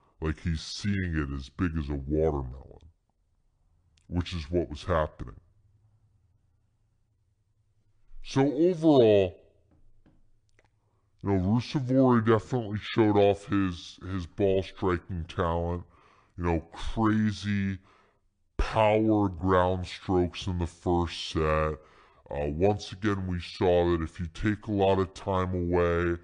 Like he's seeing it as big as a watermelon, which is what was happening. So overall. You know, Roussevori definitely showed off his, his ball striking talent, you know, crazy power ground strokes in the first set. Uh, once again, we saw that if you take a lot of time away